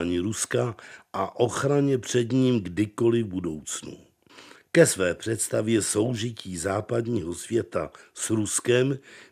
Ruska a ochraně před ním kdykoliv v budoucnu. Ke své představě soužití západního světa s Ruskem